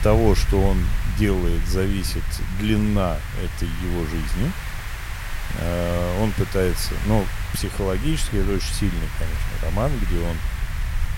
того, что он делает, зависит длина этой его жизни. Он пытается, ну, психологически, это очень сильный, конечно, роман, где он,